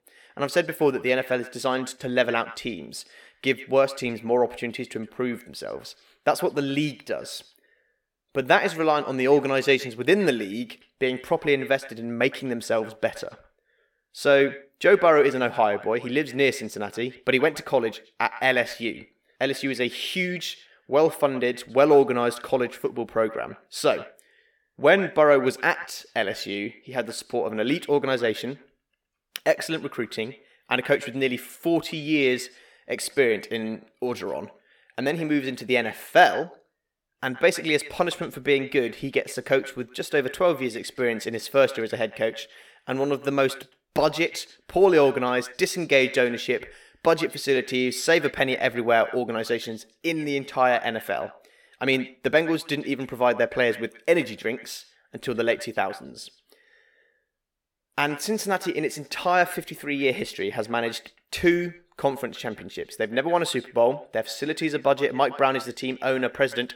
And I've said before that the NFL is designed to level out teams, give worse teams more opportunities to improve themselves. That's what the league does. But that is reliant on the organisations within the league being properly invested in making themselves better. So, Joe Burrow is an Ohio boy. He lives near Cincinnati, but he went to college at LSU. LSU is a huge, well funded, well organised college football programme. So, when Burrow was at LSU, he had the support of an elite organisation, excellent recruiting, and a coach with nearly 40 years' experience in Auderon. And then he moves into the NFL, and basically, as punishment for being good, he gets a coach with just over 12 years' experience in his first year as a head coach and one of the most budget, poorly organised, disengaged ownership, budget facilities, save a penny everywhere organisations in the entire NFL. I mean, the Bengals didn't even provide their players with energy drinks until the late 2000s. And Cincinnati, in its entire 53 year history, has managed two conference championships. They've never won a Super Bowl. Their facilities are budget. Mike Brown is the team owner, president,